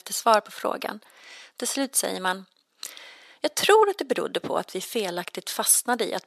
svar på frågan. Till slut säger man Jag tror att det berodde på att vi felaktigt fastnade i att